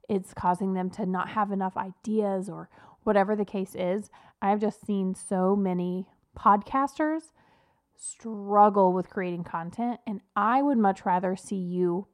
it's causing them to not have enough ideas, or whatever the case is. I've just seen so many podcasters. Struggle with creating content, and I would much rather see you